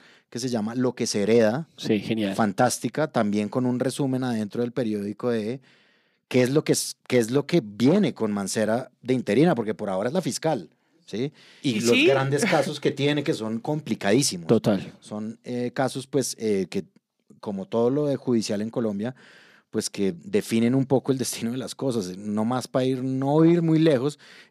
que se llama lo que se hereda sí, genial. fantástica también con un resumen adentro del periódico de qué es lo que qué es lo que viene con Mancera de interina porque por ahora es la fiscal sí y ¿Sí? los ¿Sí? grandes casos que tiene que son complicadísimos total ¿sí? son eh, casos pues eh, que como todo lo de judicial en Colombia pues que definen un poco el destino de las cosas. No más para ir, no ir muy lejos,